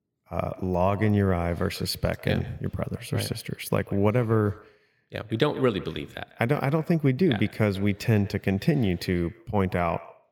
Uh, log in your eye versus speck in yeah. your brother's or right. sister's, like whatever. Yeah, we don't really believe that. I don't. I don't think we do yeah. because we tend to continue to point out,